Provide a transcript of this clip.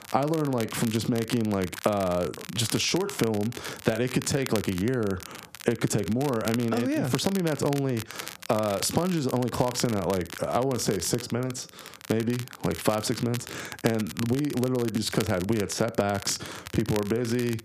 i learned like from just making like uh, just a short film that it could take like a year it could take more i mean oh, it, yeah. for something that's only uh, sponges only clocks in at like i want to say six minutes Maybe like five six minutes, and we literally just because had we had setbacks, people were busy,